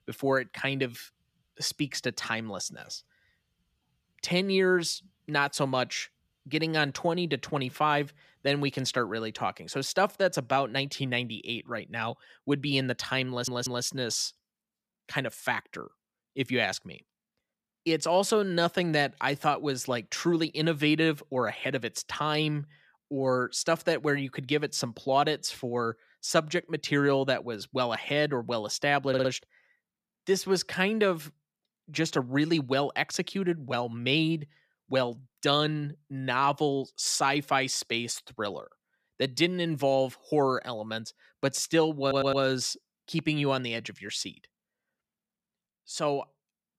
before it kind of speaks to timelessness. 10 years, not so much. Getting on 20 to 25, then we can start really talking. So, stuff that's about 1998 right now would be in the timelessness kind of factor, if you ask me. It's also nothing that I thought was like truly innovative or ahead of its time, or stuff that where you could give it some plaudits for subject material that was well ahead or well established. This was kind of just a really well executed, well made, well done novel sci fi space thriller that didn't involve horror elements but still was keeping you on the edge of your seat. So, I